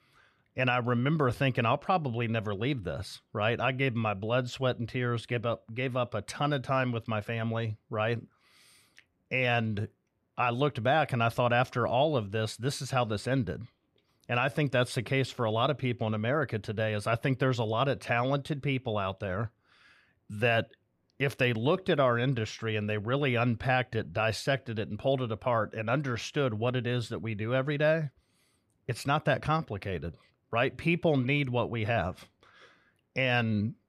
And I remember thinking, I'll probably never leave this, right? I gave my blood, sweat and tears, gave up gave up a ton of time with my family, right? And I looked back and I thought, after all of this, this is how this ended. And I think that's the case for a lot of people in America today is I think there's a lot of talented people out there that, if they looked at our industry and they really unpacked it, dissected it, and pulled it apart and understood what it is that we do every day, it's not that complicated right people need what we have and